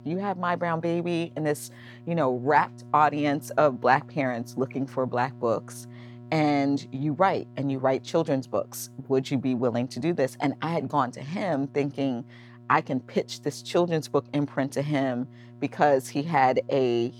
you have my brown baby and this you know wrapped audience of black parents looking for black books and you write and you write children's books would you be willing to do this and i had gone to him thinking i can pitch this children's book imprint to him because he had a